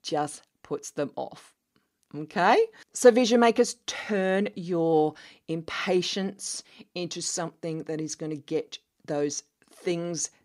just puts them off. Okay? So, vision makers, turn your impatience into something that is going to get those things